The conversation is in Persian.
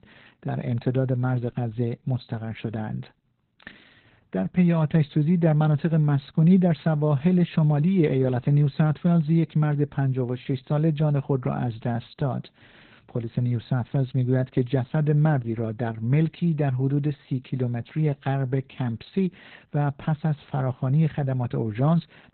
در امتداد مرز غزه مستقر شدند. در پی آتش سوزی در مناطق مسکونی در سواحل شمالی ایالت نیو ساوت یک مرد 56 ساله جان خود را از دست داد. پلیس نیو ساتفز میگوید که جسد مردی را در ملکی در حدود سی کیلومتری غرب کمپسی و پس از فراخانی خدمات اورژانس